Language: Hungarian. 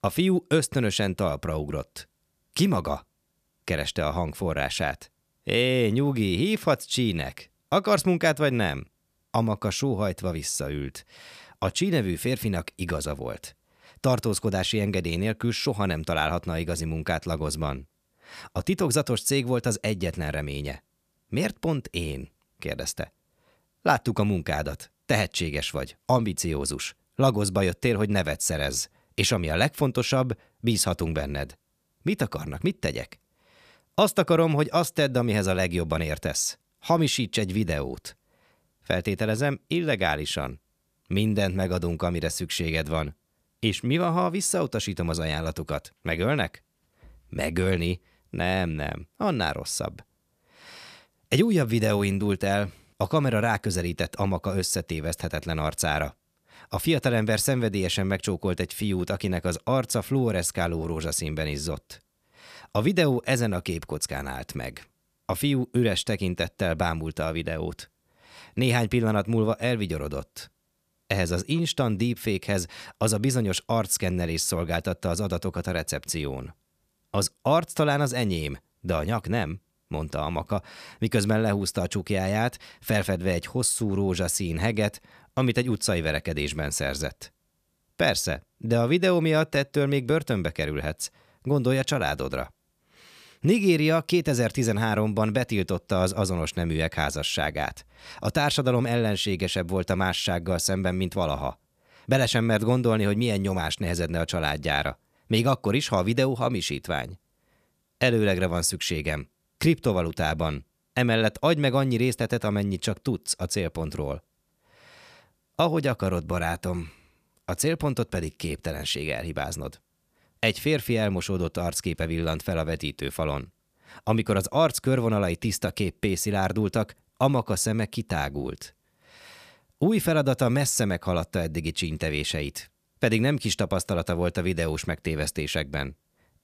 A fiú ösztönösen talpra ugrott. Ki maga? kereste a hang forrását. É, nyugi, hívhatsz csínek. Akarsz munkát vagy nem? A maka sóhajtva visszaült. A csínevű férfinak igaza volt. Tartózkodási engedély nélkül soha nem találhatna igazi munkát lagozban. A titokzatos cég volt az egyetlen reménye. Miért pont én? kérdezte. Láttuk a munkádat. Tehetséges vagy, ambiciózus. Lagosba jöttél, hogy nevet szerez. És ami a legfontosabb, bízhatunk benned. Mit akarnak, mit tegyek? Azt akarom, hogy azt tedd, amihez a legjobban értesz. Hamisíts egy videót. Feltételezem, illegálisan. Mindent megadunk, amire szükséged van. És mi van, ha visszautasítom az ajánlatukat? Megölnek? Megölni? Nem, nem. Annál rosszabb. Egy újabb videó indult el, a kamera ráközelített Amaka összetéveszthetetlen arcára. A fiatalember szenvedélyesen megcsókolt egy fiút, akinek az arca fluoreszkáló rózsaszínben izzott. A videó ezen a képkockán állt meg. A fiú üres tekintettel bámulta a videót. Néhány pillanat múlva elvigyorodott. Ehhez az instant deepfake az a bizonyos is szolgáltatta az adatokat a recepción. Az arc talán az enyém, de a nyak nem, mondta a maka, miközben lehúzta a csukjáját, felfedve egy hosszú rózsaszín heget, amit egy utcai verekedésben szerzett. Persze, de a videó miatt ettől még börtönbe kerülhetsz. Gondolja családodra. Nigéria 2013-ban betiltotta az azonos neműek házasságát. A társadalom ellenségesebb volt a mássággal szemben, mint valaha. Bele sem mert gondolni, hogy milyen nyomás nehezedne a családjára. Még akkor is, ha a videó hamisítvány. Előlegre van szükségem. Kriptovalutában. Emellett adj meg annyi részletet, amennyit csak tudsz a célpontról. Ahogy akarod, barátom. A célpontot pedig képtelenség elhibáznod. Egy férfi elmosódott arcképe villant fel a vetítő falon. Amikor az arc körvonalai tiszta kép pészilárdultak, a szeme kitágult. Új feladata messze meghaladta eddigi csintevéseit. Pedig nem kis tapasztalata volt a videós megtévesztésekben.